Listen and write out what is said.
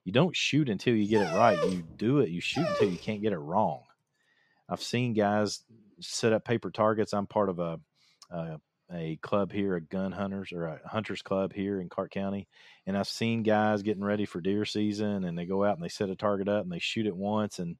you don't shoot until you get it right. You do it. You shoot until you can't get it wrong. I've seen guys set up paper targets. I'm part of a, a a club here, a gun hunters or a hunters club here in Clark County, and I've seen guys getting ready for deer season and they go out and they set a target up and they shoot it once and